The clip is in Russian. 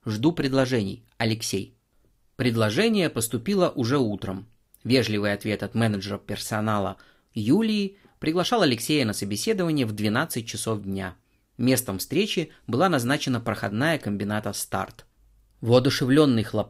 Жду предложений. Алексей». Предложение поступило уже утром. Вежливый ответ от менеджера персонала Юлии приглашал Алексея на собеседование в 12 часов дня. Местом встречи была назначена проходная комбината «Старт». Воодушевленный